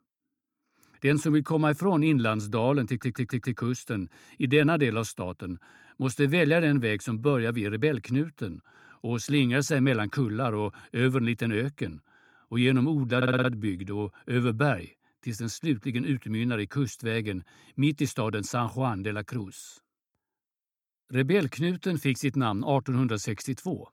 Den som vill komma ifrån inlandsdalen till kusten i denna del av staten måste välja den väg som börjar vid Rebellknuten och slingrar sig mellan kullar och över en liten öken och genom odlad bygd och över berg tills den slutligen utmynnar i kustvägen mitt i staden San Juan de la Cruz. Rebellknuten fick sitt namn 1862